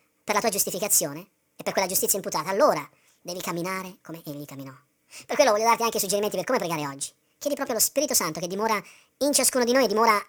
per la tua giustificazione e per quella giustizia imputata, allora devi camminare come egli camminò. Per quello voglio darti anche i suggerimenti per come pregare oggi. Chiedi proprio allo Spirito Santo che dimora in ciascuno di noi e dimora